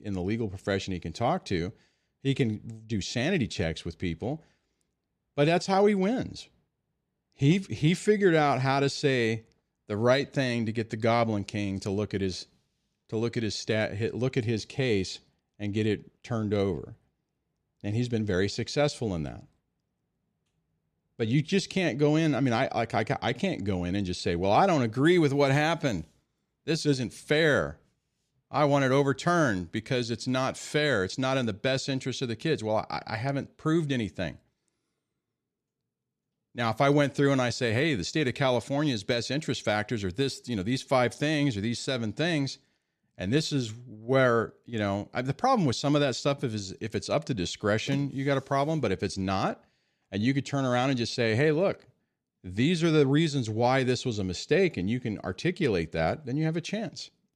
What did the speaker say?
in the legal profession he can talk to. He can do sanity checks with people. But that's how he wins. He, he figured out how to say the right thing to get the Goblin King to look at his, to look at his, stat, look at his case and get it turned over and he's been very successful in that but you just can't go in i mean I, I, I, I can't go in and just say well i don't agree with what happened this isn't fair i want it overturned because it's not fair it's not in the best interest of the kids well i, I haven't proved anything now if i went through and i say hey the state of california's best interest factors are this you know these five things or these seven things and this is where, you know, I, the problem with some of that stuff is if it's up to discretion, you got a problem. But if it's not, and you could turn around and just say, hey, look, these are the reasons why this was a mistake, and you can articulate that, then you have a chance.